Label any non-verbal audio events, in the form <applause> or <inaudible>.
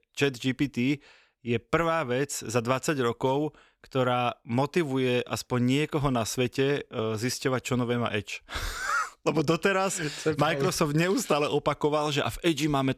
Jet GPT je prvá vec za 20 rokov, ktorá motivuje aspoň niekoho na svete uh, zisťovať, čo nové má Edge. <laughs> Lebo doteraz Microsoft neustále opakoval, že a v Edge máme